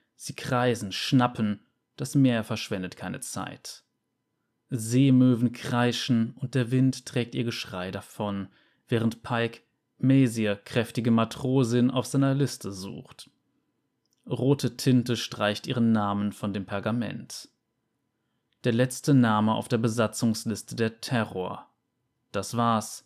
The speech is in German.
Sie kreisen, schnappen, das Meer verschwendet keine Zeit. Seemöwen kreischen und der Wind trägt ihr Geschrei davon, während Pike Mesier, kräftige Matrosin, auf seiner Liste sucht. Rote Tinte streicht ihren Namen von dem Pergament. Der letzte Name auf der Besatzungsliste der Terror. Das war's.